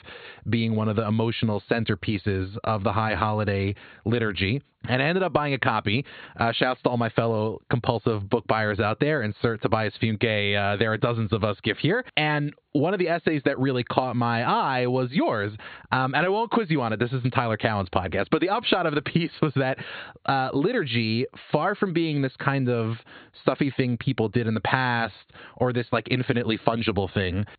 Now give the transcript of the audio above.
being one of the emotional centerpieces of the high holiday liturgy. And I ended up buying a copy. Uh, shouts to all my fellow compulsive book buyers out there. Insert Tobias Funke. Uh, there are dozens of us give here. And one of the essays that really caught my eye was yours. Um, and I won't quiz you on it. This isn't Tyler Cowan's podcast. But the upshot of the piece was that. Uh, liturgy, far from being this kind of stuffy thing people did in the past or this like infinitely fungible thing,